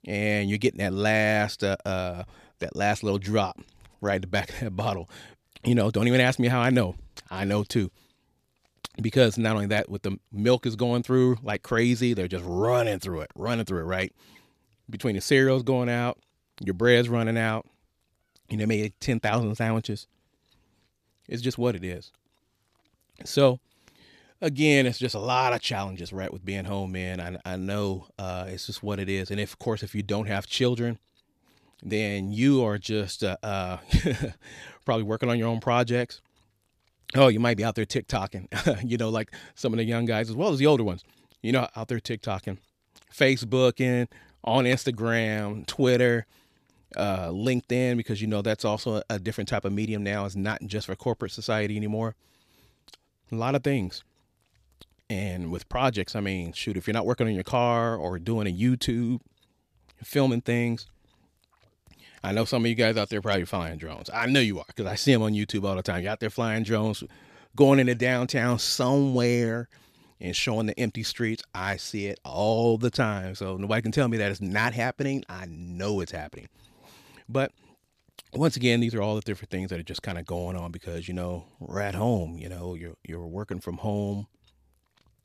and you're getting that last uh, uh that last little drop right in the back of that bottle you know don't even ask me how i know i know too because not only that with the milk is going through like crazy they're just running through it running through it right between the cereals going out your bread's running out. You they know, made 10,000 sandwiches. It's just what it is. So again, it's just a lot of challenges right with being home man. I, I know uh, it's just what it is. And if of course if you don't have children, then you are just uh, uh, probably working on your own projects. Oh, you might be out there TikToking. you know, like some of the young guys as well as the older ones. you know out there Facebook Facebooking, on Instagram, Twitter. Uh, LinkedIn because you know that's also a different type of medium now it's not just for corporate society anymore a lot of things and with projects I mean shoot if you're not working on your car or doing a YouTube filming things I know some of you guys out there probably flying drones I know you are because I see them on YouTube all the time you're out there flying drones going into downtown somewhere and showing the empty streets I see it all the time so nobody can tell me that it's not happening I know it's happening but once again, these are all the different things that are just kind of going on because, you know, we're at home, you know, you're, you're working from home.